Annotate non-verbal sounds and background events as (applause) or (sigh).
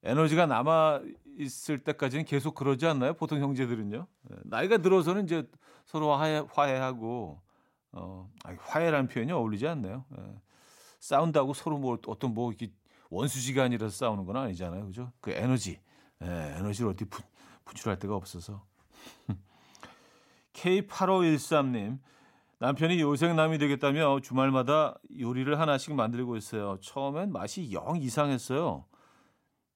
에너지가 남아 있을 때까지는 계속 그러지 않나요? 보통 형제들은요. 예, 나이가 들어서는 이제 서로 화해, 화해하고 어화해라는 표현이 어울리지 않나요 예. 싸운다고 서로 뭐 어떤 뭐이원수지아니라서 싸우는 건 아니잖아요. 그죠? 그 에너지 네, 에너지를 어디 부출할 데가 없어서. (laughs) K8513님 남편이 요생남이 되겠다며 주말마다 요리를 하나씩 만들고 있어요. 처음엔 맛이 영 이상했어요.